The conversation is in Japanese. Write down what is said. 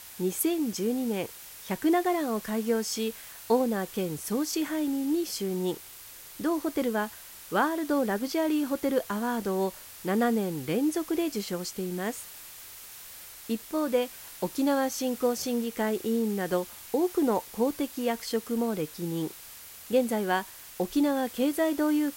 年百長蘭を開業しオーナー兼総支配人に就任同ホテルはワールド・ラグジュアリー・ホテル・アワードを7年連続で受賞しています一方で、沖縄振興審議会委員など多くの公的役職も歴任。現在は沖縄経済同友